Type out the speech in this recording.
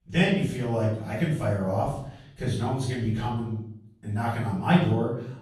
then you feel like I can fire off cuz no one's going to be coming and knocking on my door.